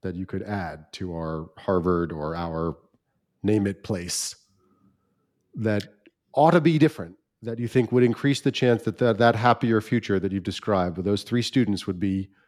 that you could add to our Harvard or our name it place that ought to be different? That you think would increase the chance that the, that happier future that you've described with those three students would be,